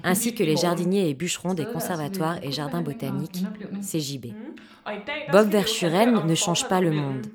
Ainsi que les jardiniers et bûcherons des conservatoires et jardins botaniques, CJB. Bob Verchuren ne change pas le monde,